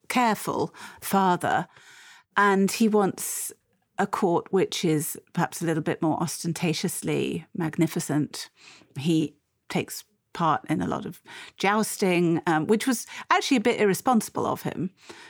careful father, and he wants a court which is perhaps a little bit more ostentatiously magnificent. He takes Part in a lot of jousting, um, which was actually a bit irresponsible of him